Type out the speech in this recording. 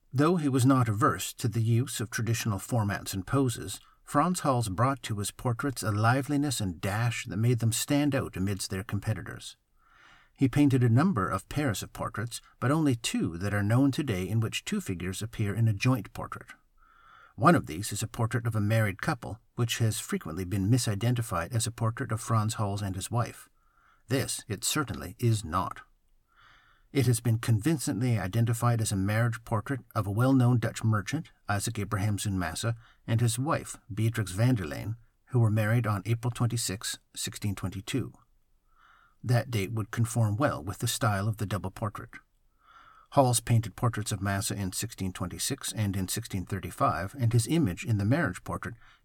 Though he was not averse to the use of traditional formats and poses, Frans Hals brought to his portraits a liveliness and dash that made them stand out amidst their competitors. He painted a number of pairs of portraits, but only two that are known today in which two figures appear in a joint portrait. One of these is a portrait of a married couple, which has frequently been misidentified as a portrait of Franz Hals and his wife. This, it certainly is not. It has been convincingly identified as a marriage portrait of a well known Dutch merchant, Isaac Abrahamson Massa, and his wife, Beatrix van der Leijn, who were married on April 26, 1622. That date would conform well with the style of the double portrait. Halls painted portraits of Massa in 1626 and in 1635, and his image in the marriage portrait